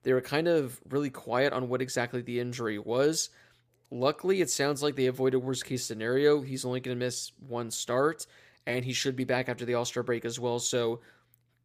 They were kind of really quiet on what exactly the injury was luckily it sounds like they avoided worst case scenario he's only going to miss one start and he should be back after the all-star break as well so